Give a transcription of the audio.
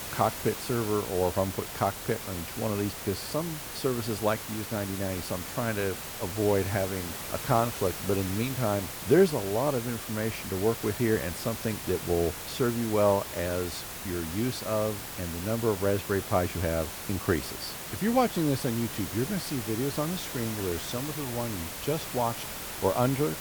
cockpit server or if I'm gonna put cockpit on each one of these because some services like to use 9090. So I'm trying to Avoid having a conflict, but in the meantime, there's a lot of information to work with here and something that will serve you well as your use of and the number of Raspberry Pis you have increases. If you're watching this on YouTube, you're going to see videos on the screen that are similar to the one you've just watched or under